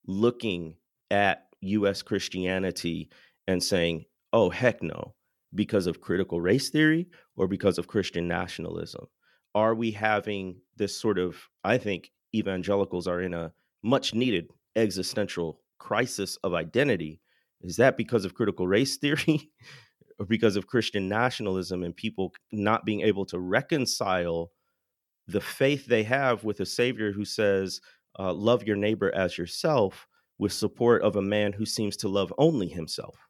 looking at US Christianity and saying, oh, heck no, because of critical race theory or because of Christian nationalism? Are we having this sort of, I think, evangelicals are in a much needed existential crisis of identity? Is that because of critical race theory or because of Christian nationalism and people not being able to reconcile the faith they have with a savior who says, uh, love your neighbor as yourself with support of a man who seems to love only himself?